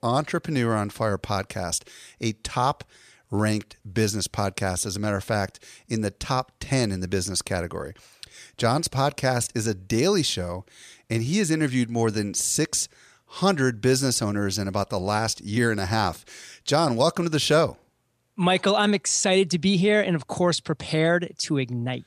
Entrepreneur on Fire podcast, a top ranked business podcast. As a matter of fact, in the top 10 in the business category. John's podcast is a daily show, and he has interviewed more than 600 business owners in about the last year and a half. John, welcome to the show. Michael, I'm excited to be here and, of course, prepared to